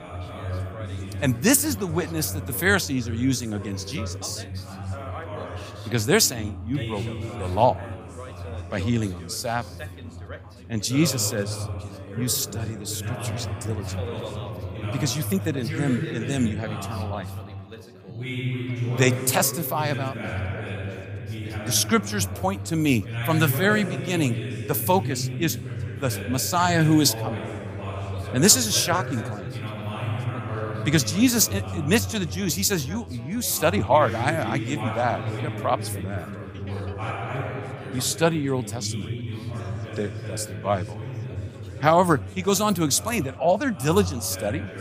And this is the witness that the Pharisees are using against Jesus. Because they're saying, You broke the law by healing on a Sabbath. And Jesus says you study the scriptures diligently because you think that in him in them you have eternal life they testify about me the scriptures point to me from the very beginning the focus is the messiah who is coming and this is a shocking claim because jesus admits to the jews he says you, you study hard I, I give you that you got props for that you study your old testament that's their bible However, he goes on to explain that all their diligent study,